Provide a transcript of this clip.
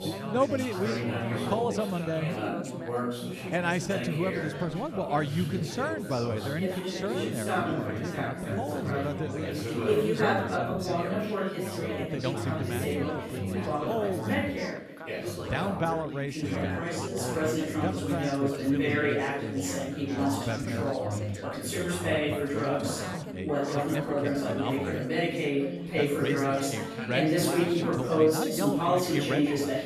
nobody. We call us on Monday, and I said to whoever this person was, "Well, are you concerned? By the way, is there any concern there at the party about the polls, about the the, the results, and and you know that they don't seem to match with the pre-election polls and the the down ballot races got a lot more votes for Democrats, which really is is as Bev Harris from. Black box voting told us a significant anomaly that raises a red flag. She told me, not a yellow flag, a red flag.